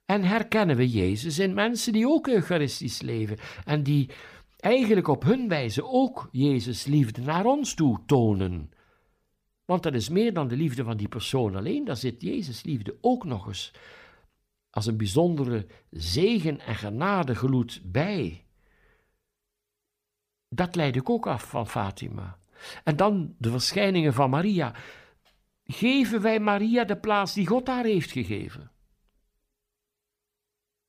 En herkennen we Jezus in mensen die ook Eucharistisch leven, en die eigenlijk op hun wijze ook Jezus' liefde naar ons toe tonen? Want dat is meer dan de liefde van die persoon alleen, daar zit Jezus' liefde ook nog eens als een bijzondere zegen- en genadegeloed bij. Dat leid ik ook af van Fatima. En dan de verschijningen van Maria. Geven wij Maria de plaats die God haar heeft gegeven?